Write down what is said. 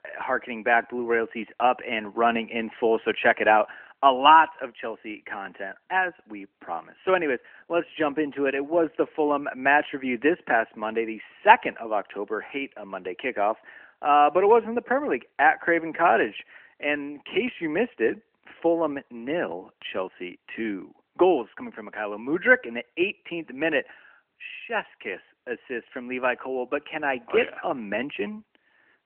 harkening uh, back Blue Royalty's up and running in full, so check it out. A lot of Chelsea content, as we promised. So anyways, let's jump into it. It was the Fulham match review this past Monday, the 2nd of October. Hate a Monday kickoff. Uh, but it was in the Premier League at Craven Cottage. And in case you missed it, Fulham nil Chelsea 2 goals coming from Mikhailo mudrik in the 18th minute chef's kiss assist from levi cole but can i get oh, yeah. a mention